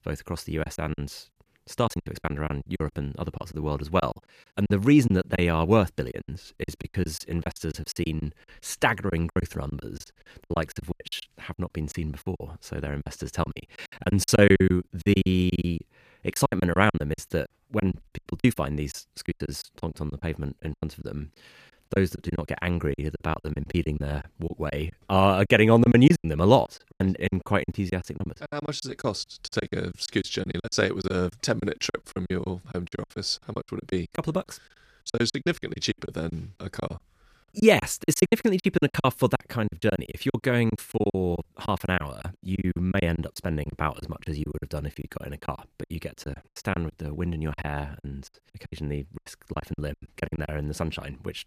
both across the US and starting to expand around Europe and other parts of the world as well. And the reason that they are worth billions is because investors have seen staggering growth numbers, the likes of which have not been seen before. So their investors tell me. And so the excitement around them is that. When people do find these scooters plonked on the pavement in front of them, those that do not get angry about them impeding their walkway are getting on them and using them a lot right. and in quite enthusiastic numbers. And how much does it cost to take a scooter journey? Let's say it was a 10 minute trip from your home to your office. How much would it be? A couple of bucks. So significantly cheaper than a car. Yes, it's significantly cheaper than a car for that kind of journey. If you're going for half an hour, you may end up spending about as much as you would have done if you'd got in a car. But you get to stand with the wind in your hair and occasionally risk life and limb getting there in the sunshine, which